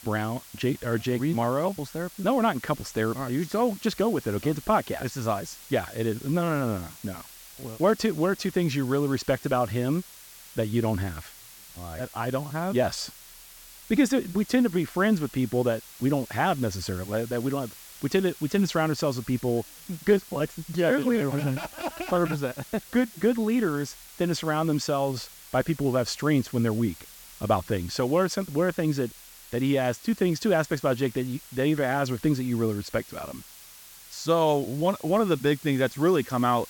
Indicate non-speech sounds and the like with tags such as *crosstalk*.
brown jake or jake are morrow therapy? no we're not in couples therapy right, just, Oh just go with it okay yeah. it's a podcast This is eyes yeah it is no no no no no Look. what are two what are two things you really respect about him that you don't have like, that i don't have yes because we tend to be friends with people that we don't have necessarily that we don't have we tend, to, we tend to surround ourselves with people good. *laughs* good good leaders tend to surround themselves by people who have strengths when they're weak about things. So what are what are things that, that he has? Two things, two aspects about Jake that you that either has or things that you really respect about him. So one one of the big things that's really come out